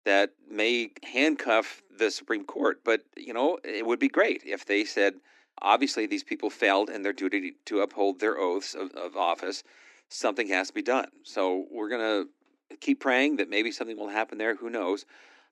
that may handcuff the Supreme Court. But, you know, it would be great if they said, obviously, these people failed in their duty to uphold their oaths of, of office. Something has to be done. So we're going to keep praying that maybe something will happen there. Who knows?